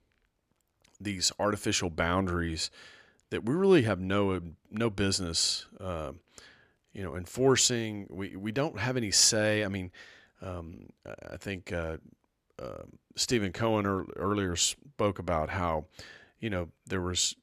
these artificial boundaries that we really have no no business uh, you know enforcing? We, we don't have any say. I mean, um, I think uh, uh, Stephen Cohen er- earlier spoke about how you know there was.